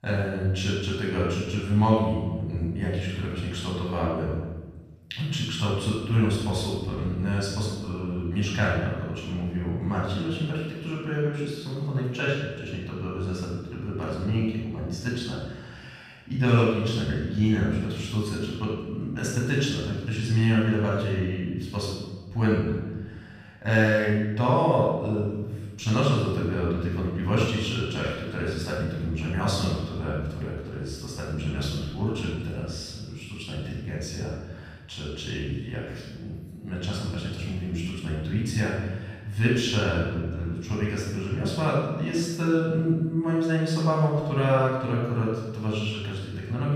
czy, czy, tego, czy, czy wymogi jakieś, które właśnie kształtowały, czy kształtują sposób, sposób mieszkania, o czym mówił Marcin, właśnie w architekturze pojawiły się stosunkowo najwcześniej. Wcześniej to były zasady, które były bardzo miękkie, humanistyczne ideologiczne, religijne, na przykład w sztuce, czy estetyczne, tak, które się zmieniają wiele bardziej w sposób płynny. To przenosząc do tego do tej wątpliwości, czy, czy architektura jest ostatnim takim rzemiosłem, które, które, które jest ostatnim rzemiosłem twórczym, i teraz sztuczna inteligencja, czy, czy jak my czasem właśnie też mówimy, sztuczna intuicja, wyprze człowieka z tego rzemiosła jest moim zdaniem, obawą, która, która akurat towarzyszy każdej